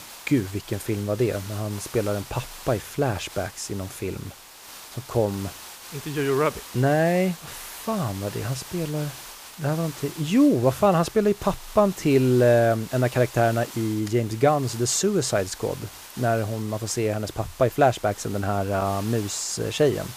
gud vilken film var det? När han spelar en pappa i Flashbacks i någon film, som kom Inte Jojo Rabbit? Nej, vad fan var det? Han spelar... Inte... Jo, vad fan, han spelar ju pappan till eh, en av karaktärerna i James Gunns The Suicide Squad. När hon, man får se hennes pappa i flashbacks i den här uh, mus-tjejen.